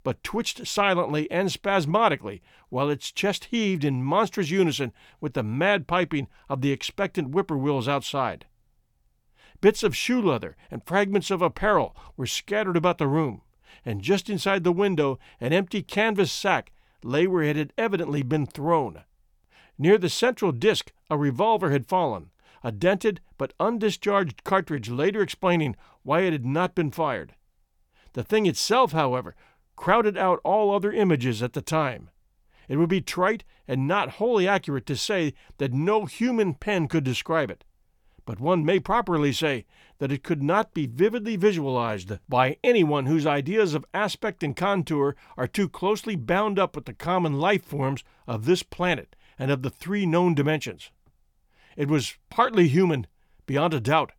but twitched silently and spasmodically while its chest heaved in monstrous unison with the mad piping of the expectant whippoorwills outside. Bits of shoe leather and fragments of apparel were scattered about the room, and just inside the window an empty canvas sack lay where it had evidently been thrown. Near the central disk a revolver had fallen, a dented but undischarged cartridge later explaining why it had not been fired. The thing itself, however, Crowded out all other images at the time. It would be trite and not wholly accurate to say that no human pen could describe it, but one may properly say that it could not be vividly visualized by anyone whose ideas of aspect and contour are too closely bound up with the common life forms of this planet and of the three known dimensions. It was partly human, beyond a doubt,